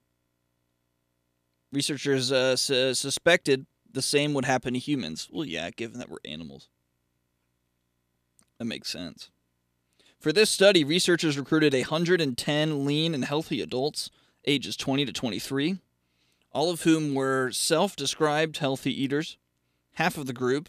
researchers uh, su- suspected the same would happen to humans. well, yeah, given that we're animals. that makes sense. For this study, researchers recruited 110 lean and healthy adults, ages 20 to 23, all of whom were self described healthy eaters. Half of the group